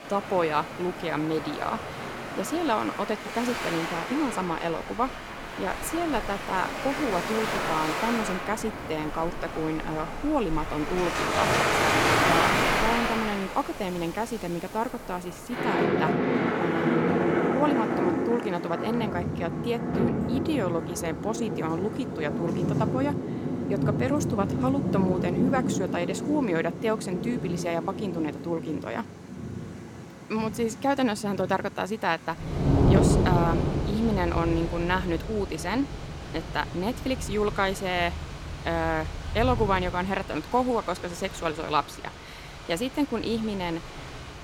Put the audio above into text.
tapoja lukea mediaa. Ja siellä on otettu käsittelyyn tämä ihan sama elokuva. Ja siellä tätä kohua tulkitaan tämmöisen käsitteen kautta kuin äh, huolimaton tulkinta. Ja tämä on tämmöinen niin kuin, akateeminen käsite, mikä tarkoittaa siis sitä, että Ähm, huolimattomat tulkinnat ovat ennen kaikkea tiettyyn ideologiseen positioon lukittuja tulkintatapoja, jotka perustuvat haluttomuuteen hyväksyä tai edes huomioida teoksen tyypillisiä ja vakiintuneita tulkintoja. Mutta siis käytännössähän tuo tarkoittaa sitä, että jos äh, ihminen on niin kun nähnyt uutisen, että Netflix julkaisee äh, elokuvan, joka on herättänyt kohua, koska se seksuaalisoi lapsia. Ja sitten kun ihminen